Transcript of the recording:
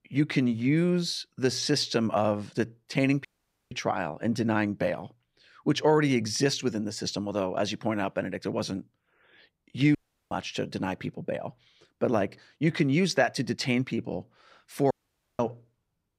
you can use the system of detaining people pre-trial and denying bail which already exists within the system although as you point out benedict it wasn't used much to deny people bail but like you can use that to detain people for know